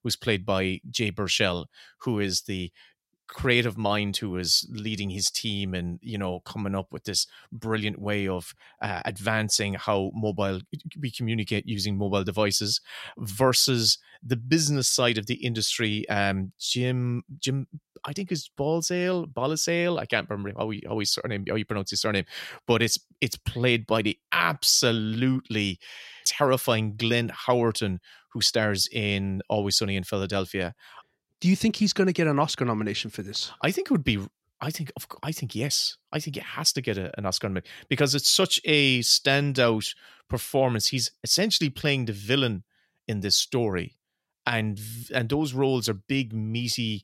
who's played by Jay Burchell, who is the Creative mind who is leading his team and you know coming up with this brilliant way of uh, advancing how mobile we communicate using mobile devices versus the business side of the industry. Um, Jim Jim I think is Ballsale, Ballasale I can't remember how he how his surname how you pronounce his surname, but it's it's played by the absolutely terrifying Glenn Howerton who stars in Always Sunny in Philadelphia. Do you think he's going to get an Oscar nomination for this? I think it would be I think of I think yes. I think it has to get a, an Oscar nomination because it's such a standout performance. He's essentially playing the villain in this story and and those roles are big meaty